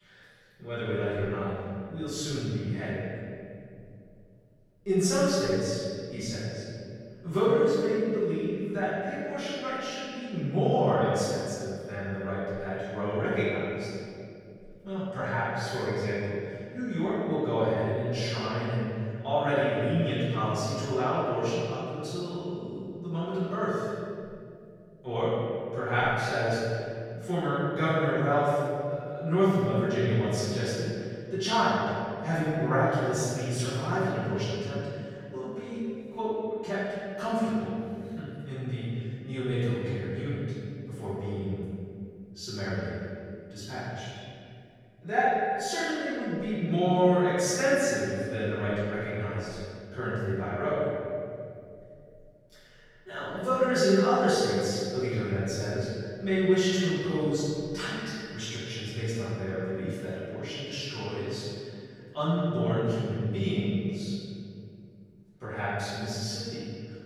whether we like it or not, we'll soon be heading. In some states, he says, voters may believe that the abortion rights should be more extensive than the right that Roe recognized. Well, perhaps, for example, New York will go ahead and enshrine an already lenient policy to allow abortion up until the moment of birth. Or, perhaps, as former Governor Ralph Northam of Virginia once suggested, the child, having miraculously survived an abortion attempt, will be, quote, kept. Comfortable in the neonatal care unit before being summarily dispatched. That certainly would be more extensive than the right recognized currently by Roe. Now, voters in other states, Alito then says, may wish to impose tight restrictions based on their belief that abortion destroys unborn human beings. Perhaps Mississippi.